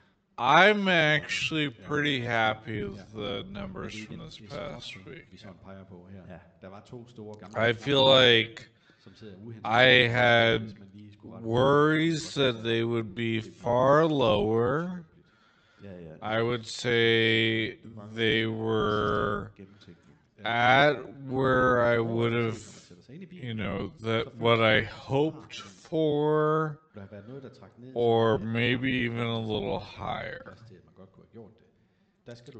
i'm actually pretty happy with the numbers from this past weekend i feel like i had worries that they would be far lower I would say they were at where I would have, you know, that what I hoped for, or maybe even a little higher,